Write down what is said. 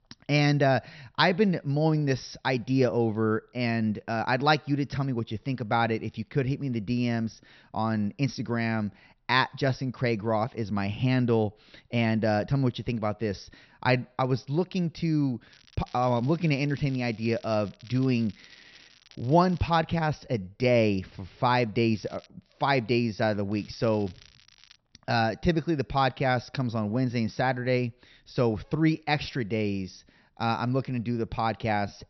And uh, I've been mowing this idea over and uh, I'd like you to tell me what you think about it. If you could hit me in the DMs on Instagram at Justin Craig Roth is my handle, and uh, tell me what you think about this. I I was looking to uh, I'm looking to entertain the idea of doing one podcast a day for five days five days out of the week. So uh, typically the podcast comes on Wednesday and Saturday, so three extra days. Uh, I'm looking to do the podcast,